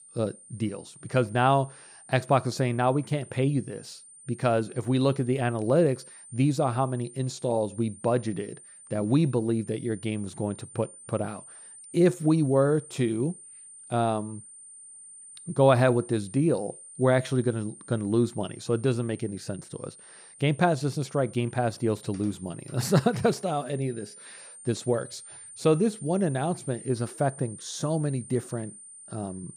uh, deals because now Xbox is saying, now we can't pay you this. Because if we look at the analytics, these are how many installs we budgeted that we believe that your game was going to put put out. If we were to um, go ahead with this deal, we're actually going to lose money. So it doesn't make any sense to us. Game Pass doesn't strike Game Pass deals to lose money. That's not, that's not how any of this this works. So this one announcement is affecting so many different um,